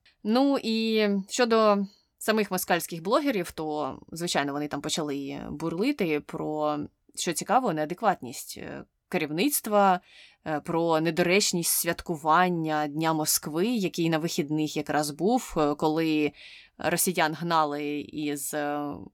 Ну і щодо самих москальських блогерів, то звичайно вони там почали бурлити про що цікаво, неадекватність керівництва, про недоречність святкування дня Москви, який на вихідних якраз був, коли росіян гнали із